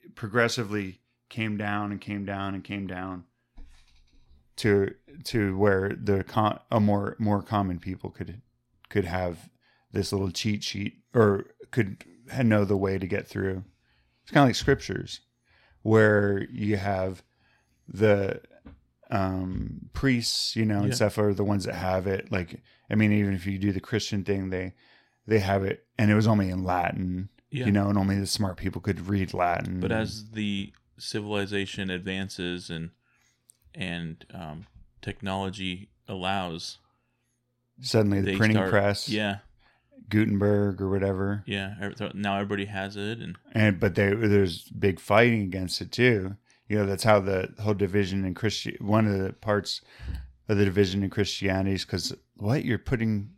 progressively came down and came down and came down to to where the con- a more more common people could could have this little cheat sheet or could know the way to get through it's kind of like scriptures where you have the um priests you know and yeah. stuff are the ones that have it like i mean even if you do the christian thing they they have it and it was only in latin yeah. you know and only the smart people could read latin but and, as the civilization advances and and um, technology allows suddenly the printing start, press yeah gutenberg or whatever yeah now everybody has it and, and but they, there's big fighting against it too you know that's how the whole division in Christian one of the parts of the division in Christianity is because what you're putting